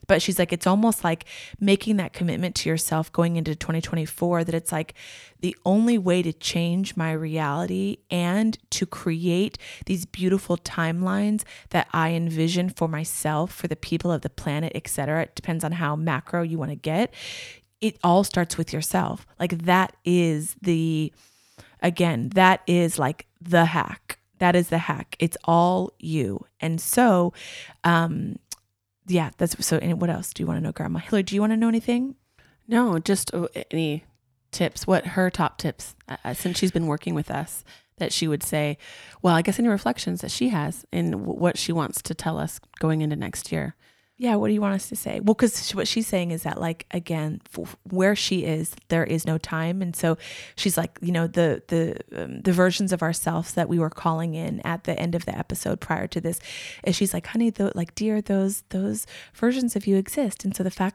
But she's like, It's almost like making that commitment to yourself going into 2024 that it's like the only way to change my reality and to create these beautiful timelines that I envision for myself, for the people of the planet, et cetera. It depends on how macro you want to get it all starts with yourself like that is the again that is like the hack that is the hack it's all you and so um yeah that's so and what else do you wanna know grandma hillary do you wanna know anything no just uh, any tips what her top tips uh, since she's been working with us that she would say well i guess any reflections that she has in w- what she wants to tell us going into next year yeah, what do you want us to say? Well, because what she's saying is that, like, again, for where she is, there is no time, and so she's like, you know, the the um, the versions of ourselves that we were calling in at the end of the episode prior to this, is she's like, honey, though, like dear, those those versions of you exist, and so the